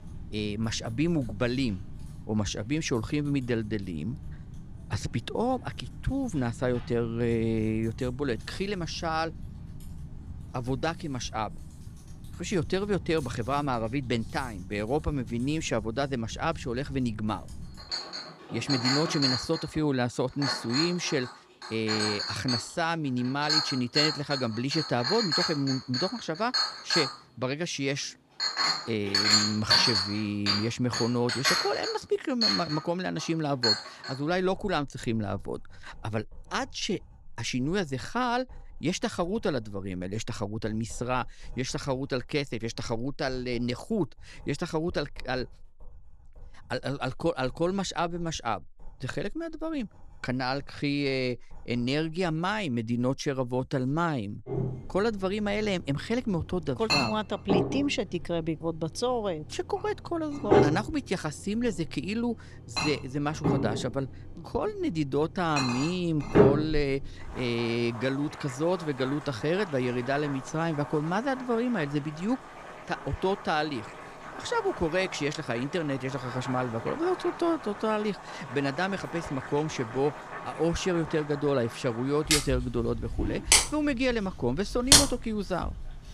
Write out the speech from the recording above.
מוגבלים או משאבים שהולכים ומדלדלים, אז פתאום הכיתוב נעשה יותר, יותר בולט. קחי למשל עבודה כמשאב. אני חושב שיותר ויותר בחברה המערבית בינתיים, באירופה מבינים שעבודה זה משאב שהולך ונגמר. יש מדינות שמנסות אפילו לעשות ניסויים של אה, הכנסה מינימלית שניתנת לך גם בלי שתעבוד מתוך, מתוך מחשבה שברגע שיש אה, מחשבים, יש מכונות, יש הכל, אין מספיק מקום, מקום לאנשים לעבוד. אז אולי לא כולם צריכים לעבוד. אבל עד שהשינוי הזה חל, יש תחרות על הדברים האלה, יש תחרות על משרה, יש תחרות על כסף, יש תחרות על אה, נכות, יש תחרות על... על... על, על, על, על, כל, על כל משאב ומשאב, זה חלק מהדברים. כנ"ל קחי אה, אנרגיה, מים, מדינות שרבות על מים. כל הדברים האלה הם, הם חלק מאותו דבר. כל תנועת הפליטים שתקרה בעקבות בצורת. שקורית כל הזמן. כל... אנחנו מתייחסים לזה כאילו זה, זה משהו חדש, אבל כל נדידות העמים, כל אה, אה, גלות כזאת וגלות אחרת והירידה למצרים והכל, מה זה הדברים האלה? זה בדיוק ת, אותו תהליך. עכשיו הוא קורה כשיש לך אינטרנט, יש לך חשמל והכל, אבל זה אותו, אותו, אותו תהליך. בן אדם מחפש מקום שבו העושר יותר גדול, האפשרויות יותר גדולות וכולי, והוא מגיע למקום ושונאים אותו כי הוא זר.